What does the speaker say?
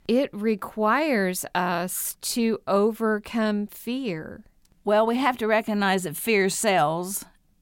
it requires us to overcome fear. Well, we have to recognize that fear sells